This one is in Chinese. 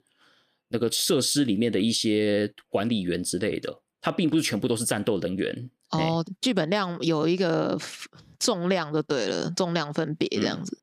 那个设施里面的一些管理员之类的。它并不是全部都是战斗人员。哦，剧、欸、本量有一个重量的，对了，重量分别这样子。嗯